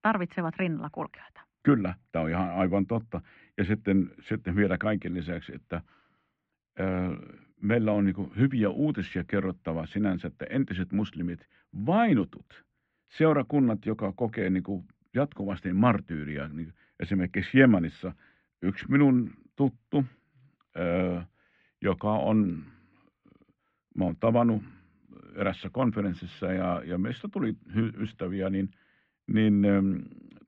tarvitsevat rinnalla kulkijoita. Kyllä, tämä on ihan aivan totta. Ja sitten, sitten vielä kaiken lisäksi, että ö, meillä on niin kuin, hyviä uutisia kerrottava sinänsä, että entiset muslimit vainutut seurakunnat, joka kokee niin kuin, jatkuvasti martyyriä esimerkiksi Jemanissa. Yksi minun tuttu, mm. ö, joka on, mä oon tavannut erässä konferenssissa ja, ja meistä tuli ystäviä, niin, niin ö,